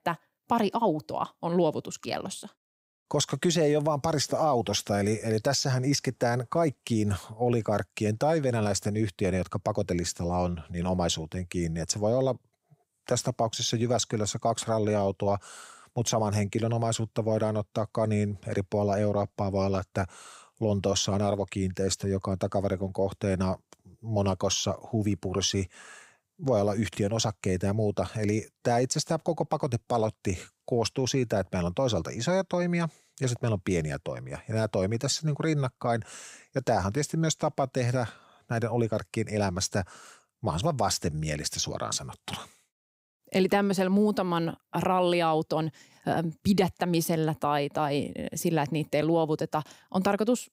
pari autoa on luovutuskiellossa? Koska kyse ei ole vain parista autosta, eli, eli tässähän isketään kaikkiin oligarkkien tai venäläisten yhtiöiden, jotka pakotelistalla on, niin omaisuuteen kiinni. Että se voi olla tässä tapauksessa Jyväskylässä kaksi ralliautoa, mutta saman henkilön omaisuutta voidaan ottaa niin eri puolilla Eurooppaa vailla, että – Lontoossa on arvokiinteistä, joka on takavarikon kohteena, Monakossa huvipursi, voi olla yhtiön osakkeita ja muuta. Eli tämä itse asiassa tämä koko pakotepalotti koostuu siitä, että meillä on toisaalta isoja toimia ja sitten meillä on pieniä toimia. Ja nämä toimii tässä niin kuin rinnakkain. Ja tämähän on tietysti myös tapa tehdä näiden olikarkkien elämästä mahdollisimman vastenmielistä suoraan sanottuna. Eli tämmöisellä muutaman ralliauton pidättämisellä tai, tai sillä, että niitä ei luovuteta, on tarkoitus